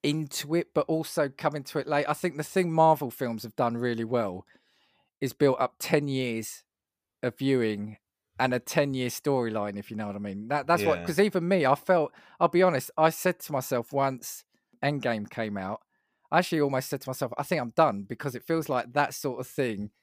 into it but also coming to it late i think the thing marvel films have done really well is built up 10 years of viewing and a 10-year storyline if you know what i mean that, that's yeah. what because even me i felt i'll be honest i said to myself once endgame came out i actually almost said to myself i think i'm done because it feels like that sort of thing